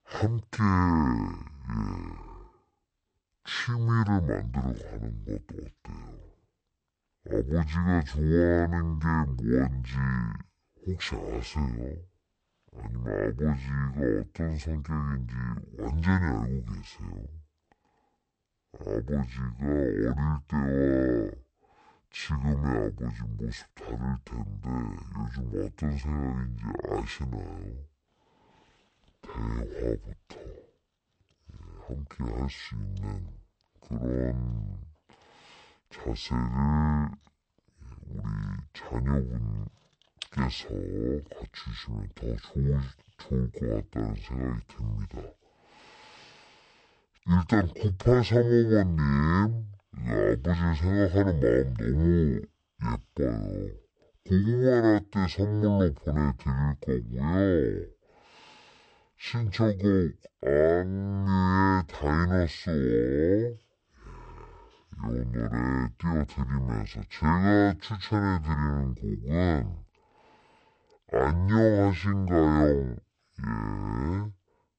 함께 예, 취미를 만들어가는 것도 어때요? 아버지가 좋아하는 게 뭔지 혹시 아세요? 아니면 아버지가 어떤 성격인지 완전히 알고 계세요? 아버지가 어릴 때와 지금의 아버지 모습 다를 텐데 요즘 어떤 생각인지 아시나요? 대화부터 예, 함께 할수 있는 그런 자세를 우리 자녀분께서 갖추시면 더 좋, 좋을 것 같다는 생각이 듭니다. 일단 9835번님, 아버지를 생각하는 마음 너무 예뻐요. 고구마라떼 선물로 보내드릴 거고요 신청곡 악뮤의 다이너소어 요 예, 노래 띄워드리면서 제가 추천해 드리는 곡은 안녕하신가영 예